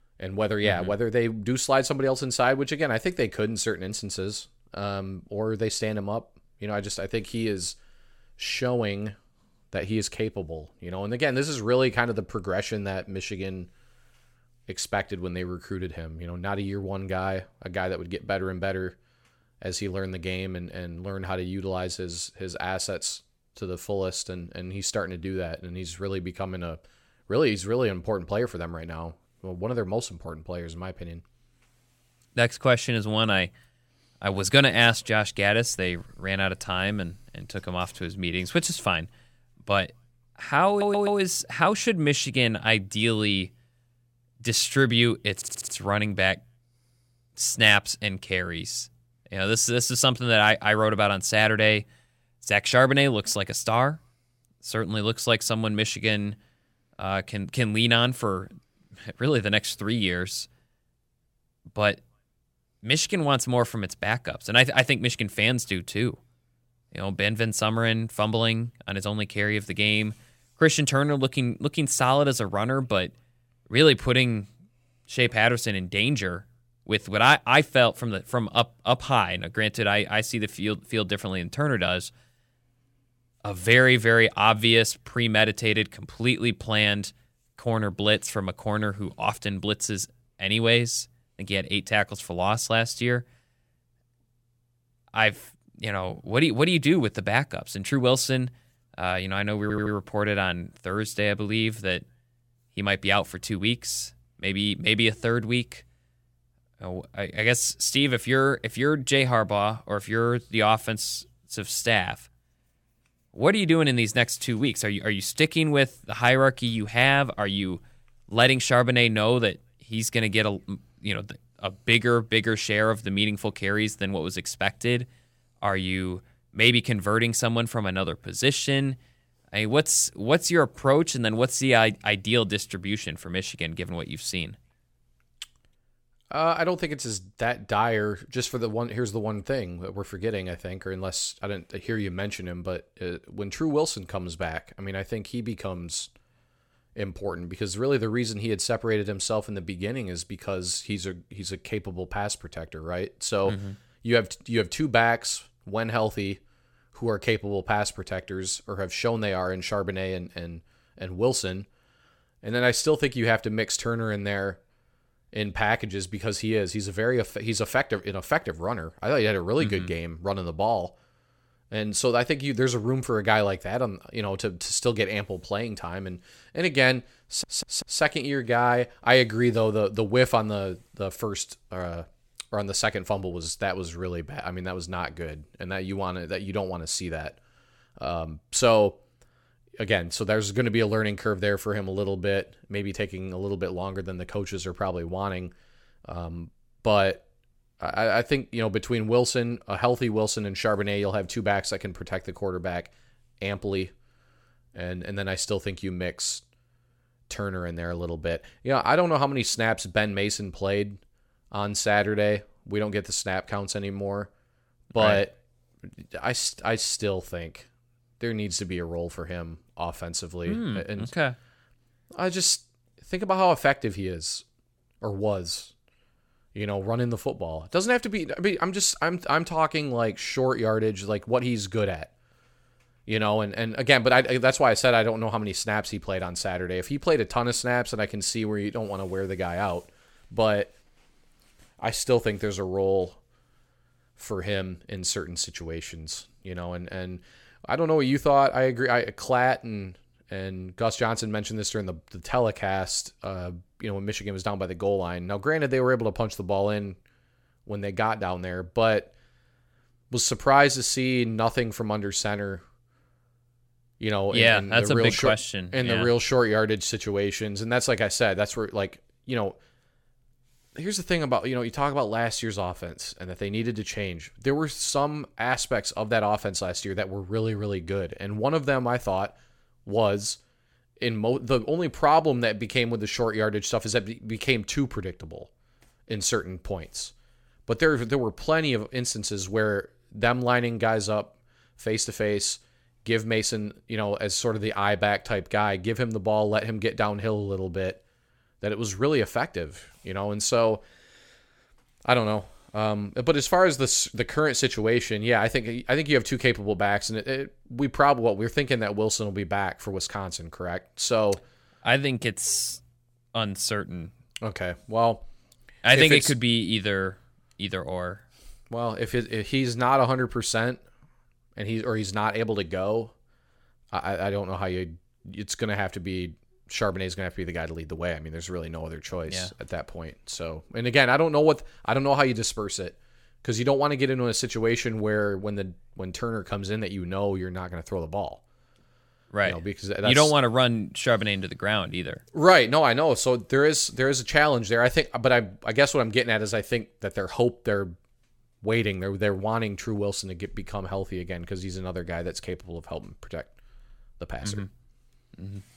and whether yeah mm-hmm. whether they do slide somebody else inside which again I think they could in certain instances um, or they stand him up you know, I just I think he is showing that he is capable. You know, and again, this is really kind of the progression that Michigan expected when they recruited him. You know, not a year one guy, a guy that would get better and better as he learned the game and and learn how to utilize his his assets to the fullest. And and he's starting to do that. And he's really becoming a really he's really an important player for them right now. Well, one of their most important players, in my opinion. Next question is one I. I was gonna ask Josh Gaddis, they ran out of time and, and took him off to his meetings, which is fine. But how is how should Michigan ideally distribute its running back snaps and carries? You know, this this is something that I, I wrote about on Saturday. Zach Charbonnet looks like a star. Certainly looks like someone Michigan uh, can, can lean on for really the next three years. But Michigan wants more from its backups and I, th- I think Michigan fans do too, you know Ben van Summerin fumbling on his only carry of the game christian Turner looking looking solid as a runner, but really putting Shea Patterson in danger with what i, I felt from the from up up high now granted I, I see the field field differently than Turner does a very very obvious premeditated, completely planned corner blitz from a corner who often blitzes anyways. I think he had eight tackles for loss last year. I've, you know, what do you what do you do with the backups and True Wilson? Uh, you know, I know we reported on Thursday, I believe, that he might be out for two weeks, maybe maybe a third week. I guess Steve, if you're if you're Jay Harbaugh or if you're the offensive staff, what are you doing in these next two weeks? Are you are you sticking with the hierarchy you have? Are you letting Charbonnet know that he's going to get a you know? The, A bigger, bigger share of the meaningful carries than what was expected. Are you maybe converting someone from another position? What's what's your approach, and then what's the ideal distribution for Michigan given what you've seen? Uh, I don't think it's as that dire. Just for the one, here's the one thing that we're forgetting. I think, or unless I didn't hear you mention him, but uh, when True Wilson comes back, I mean, I think he becomes important because really the reason he had separated himself in the beginning is because he's a he's a capable pass protector right so mm-hmm. you have you have two backs when healthy who are capable pass protectors or have shown they are in charbonnet and, and and wilson and then i still think you have to mix turner in there in packages because he is he's a very he's effective an effective runner i thought he had a really mm-hmm. good game running the ball and so I think you, there's a room for a guy like that, on, you know, to, to still get ample playing time. And and again, second year guy. I agree though. The the whiff on the the first uh, or on the second fumble was that was really bad. I mean, that was not good. And that you want that you don't want to see that. Um, so again, so there's going to be a learning curve there for him a little bit, maybe taking a little bit longer than the coaches are probably wanting. Um, but. I think, you know, between Wilson, a healthy Wilson and Charbonnet, you'll have two backs that can protect the quarterback amply. And and then I still think you mix Turner in there a little bit. You know, I don't know how many snaps Ben Mason played on Saturday. We don't get the snap counts anymore. But right. I, st- I still think there needs to be a role for him offensively. Mm, and okay. I just think about how effective he is or was. You know, running the football. It doesn't have to be. I mean, I'm just, I'm I'm talking like short yardage, like what he's good at, you know? And, and again, but I, I, that's why I said I don't know how many snaps he played on Saturday. If he played a ton of snaps, then I can see where you don't want to wear the guy out. But I still think there's a role for him in certain situations, you know? And, and I don't know what you thought. I agree. I, Clatt and, and, Gus Johnson mentioned this during the, the telecast. Uh, you know, when Michigan was down by the goal line. Now, granted, they were able to punch the ball in when they got down there, but was surprised to see nothing from under center, you know. Yeah, in, in that's the a real big shor- question. In yeah. the real short yardage situations. And that's like I said, that's where, like, you know, here's the thing about, you know, you talk about last year's offense and that they needed to change. There were some aspects of that offense last year that were really, really good. And one of them I thought was. In mo- the only problem that became with the short yardage stuff is that it became too predictable, in certain points. But there there were plenty of instances where them lining guys up face to face, give Mason you know as sort of the eye back type guy, give him the ball, let him get downhill a little bit, that it was really effective, you know. And so, I don't know. Um, but as far as the s- the current situation, yeah, I think I think you have two capable backs, and it, it, we probably we're thinking that Wilson will be back for Wisconsin, correct? So, I think it's uncertain. Okay, well, I think it could be either either or. Well, if, it, if he's not hundred percent and he's or he's not able to go, I, I don't know how you. It's going to have to be. Charbonnet is going to have to be the guy to lead the way. I mean, there's really no other choice yeah. at that point. So, and again, I don't know what I don't know how you disperse it because you don't want to get into a situation where when the when Turner comes in that you know you're not going to throw the ball, right? You know, because you don't want to run Charbonnet into the ground either, right? No, I know. So there is there is a challenge there. I think, but I, I guess what I'm getting at is I think that they hope they're waiting they're they're wanting True Wilson to get become healthy again because he's another guy that's capable of helping protect the passer. Mm-hmm.